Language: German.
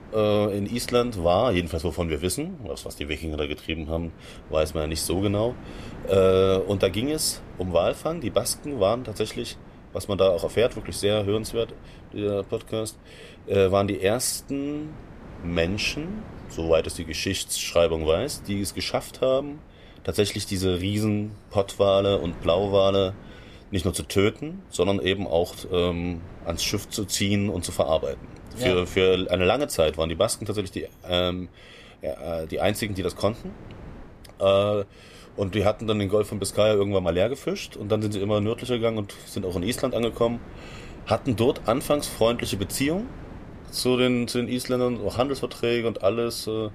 in Island war, jedenfalls wovon wir wissen, was, was die Wikinger da getrieben haben, weiß man ja nicht so genau. Äh, und da ging es um Walfang. Die Basken waren tatsächlich, was man da auch erfährt, wirklich sehr hörenswert, der Podcast, äh, waren die ersten Menschen, soweit es die Geschichtsschreibung weiß, die es geschafft haben, tatsächlich diese Riesen-Pottwale und Blauwale nicht nur zu töten, sondern eben auch ähm, ans Schiff zu ziehen und zu verarbeiten. Für, ja. für eine lange Zeit waren die Basken tatsächlich die, ähm, äh, die einzigen, die das konnten. Äh, und die hatten dann den Golf von Biskaya irgendwann mal leer gefischt und dann sind sie immer nördlicher gegangen und sind auch in Island angekommen, hatten dort anfangs freundliche Beziehungen zu den, zu den Isländern, auch Handelsverträge und alles